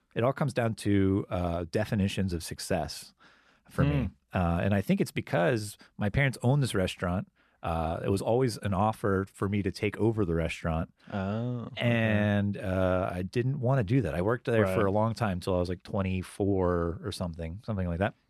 uh, it all comes down to uh, definitions of success for mm. me. Uh, and I think it's because my parents own this restaurant. Uh, it was always an offer for me to take over the restaurant oh, and yeah. uh, i didn't want to do that i worked there right. for a long time until i was like 24 or something something like that